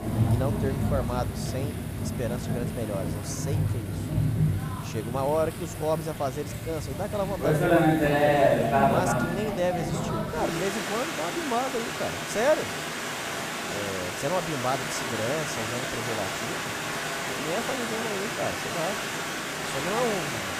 e não ter me formado, sem esperança de grandes melhores. Eu sei o que é isso. Chega uma hora que os hobbies a fazer eles cansam e dá aquela vontade de ter uma companheira, mas que nem deve existir. Cara, de vez em quando dá uma bimbada aí, cara. Sério? É, sendo uma bimbada de segurança, usando preservativo? Conhece uma menina aí, cara, sei lá. Isso aí não é uma